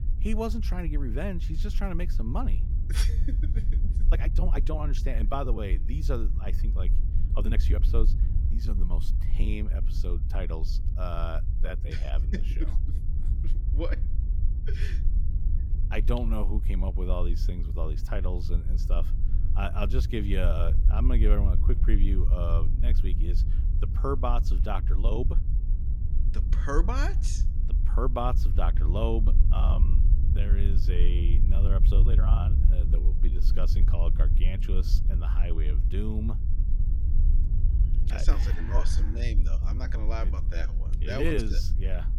he wasn't trying to get revenge he's just trying to make some money like i don't i don't understand and by the way these are i think like of the next few episodes these are the most tame episode titles uh that they have in this show what i don't know who came up with all these things with all these titles and, and stuff I, i'll just give you a, i'm gonna give everyone a quick preview of next week is the bots of dr loeb the purbots? the purbots of Doctor Loeb. Um, mm-hmm. There is a another episode later on uh, that we'll be discussing called "Gargantuous" and the Highway of Doom. That sounds like an awesome name, though. I'm not gonna lie it, about that one. It that is, yeah.